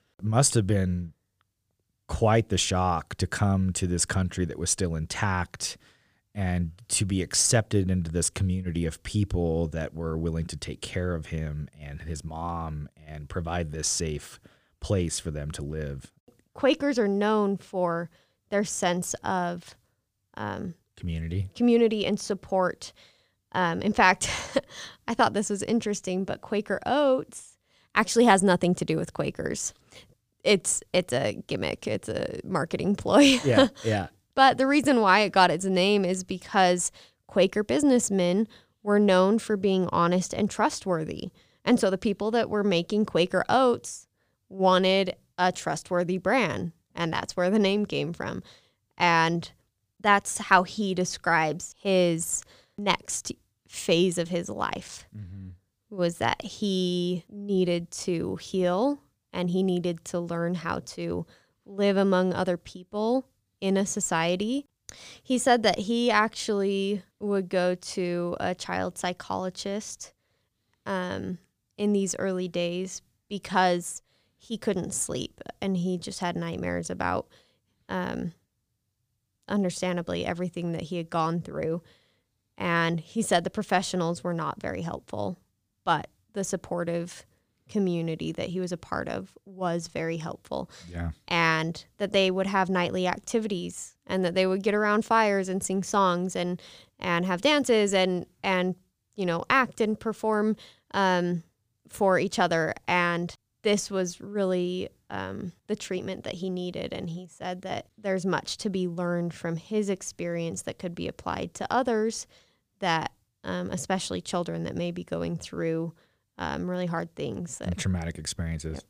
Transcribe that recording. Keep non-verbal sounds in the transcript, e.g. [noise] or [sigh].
Must have been quite the shock to come to this country that was still intact and to be accepted into this community of people that were willing to take care of him and his mom and provide this safe place for them to live quakers are known for their sense of um, community community and support um, in fact [laughs] i thought this was interesting but quaker oats actually has nothing to do with quakers it's It's a gimmick. It's a marketing ploy. yeah, yeah. [laughs] but the reason why it got its name is because Quaker businessmen were known for being honest and trustworthy. And so the people that were making Quaker Oats wanted a trustworthy brand. and that's where the name came from. And that's how he describes his next phase of his life mm-hmm. was that he needed to heal. And he needed to learn how to live among other people in a society. He said that he actually would go to a child psychologist um, in these early days because he couldn't sleep and he just had nightmares about, um, understandably, everything that he had gone through. And he said the professionals were not very helpful, but the supportive. Community that he was a part of was very helpful, yeah. and that they would have nightly activities, and that they would get around fires and sing songs and and have dances and and you know act and perform um, for each other. And this was really um, the treatment that he needed. And he said that there's much to be learned from his experience that could be applied to others, that um, especially children that may be going through um really hard things so. traumatic experiences yeah.